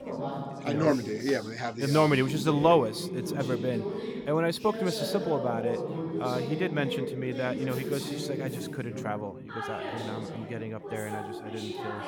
normandy yeah they have the, normandy uh... which is the lowest it's ever been and when i spoke to mr simple about it uh he did mention to me that you know he goes he's like i just couldn't travel he goes I, you know I'm, I'm getting up there and i just i didn't feel